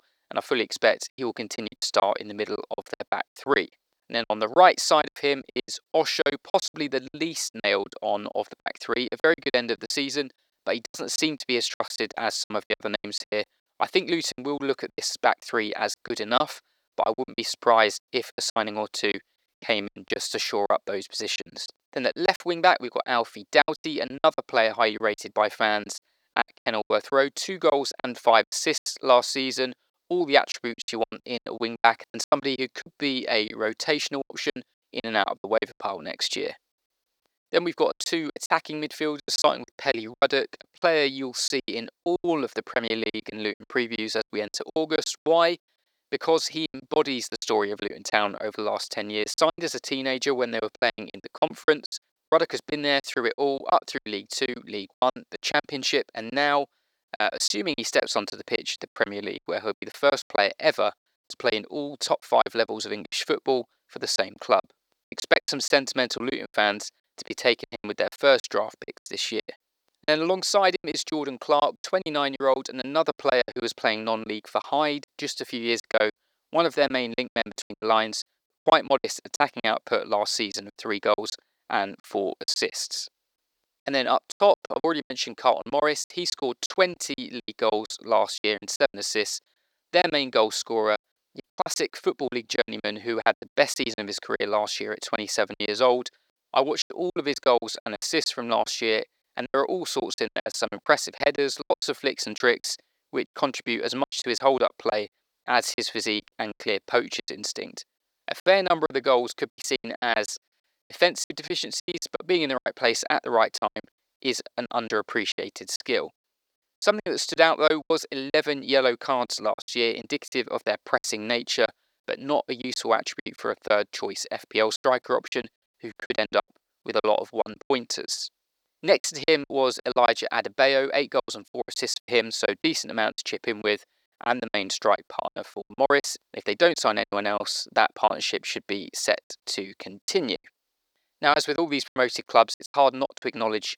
And I fully expect he will continue to start in the middle of their back three. And then on the right side of him is Osho, possibly the least nailed on of the back three. A very good end of the season, but he doesn't seem to be as trusted as some of the other names here. I think Luton will look at this back three as good enough, but I wouldn't be surprised if a signing or two came in just to shore up those positions. Then at left wing back, we've got Alfie Doughty, another player highly rated by fans at Kenilworth Road. Two goals and five assists last season. All the attributes you want in a wing back, and somebody who could be a rotational option in and out of the waiver pile next year. Then we've got two attacking midfielders, starting with Pelly Ruddock, a player you'll see in all of the Premier League and Luton previews as we enter August. Why? Because he embodies the story of Luton Town over the last ten years. Signed as a teenager when they were playing in the Conference, Ruddock has been there through it all, up through League Two, League One, the Championship, and now. Uh, assuming he steps onto the pitch at the Premier League, where he'll be the first player ever to play in all top five levels of English football for the same club, expect some sentimental Luton fans to be taking him with their first draft picks this year. And then alongside him is Jordan Clark, 29-year-old and another player who was playing non-league for Hyde just a few years ago. One of their main link men between the lines, quite modest attacking output last season of three goals and four assists. And then up top, I've already mentioned Carlton Morris. He scored 20 league goals last year and 7 assists. Their main goal scorer, a classic football league journeyman who had the best season of his career last year at 27 years old. I watched all of his goals and assists from last year, and there are all sorts in there, some impressive headers, lots of flicks and tricks, which contribute as much to his hold-up play as his physique and clear poacher's instinct. A fair number of the goals could be seen as Defensive deficiencies, but being in the right place at the right time is an underappreciated skill. Something that stood out though was 11 yellow cards last year, indicative of their pressing nature, but not a useful attribute for a third choice FPL striker option who could end up with a lot of one pointers. Next to him was Elijah Adebeo, eight goals and four assists for him, so decent amount to chip in with, and the main strike partner for Morris. If they don't sign anyone else, that partnership should be set to continue. Now, as with all these promoted clubs, it's hard not to acknowledge